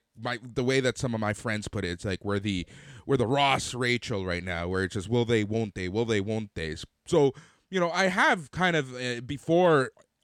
my the way that some of my friends put it. It's like we're the we're the Ross Rachel right now, where it's just will they, won't they? Will they, won't they? So you know, I have kind of uh, before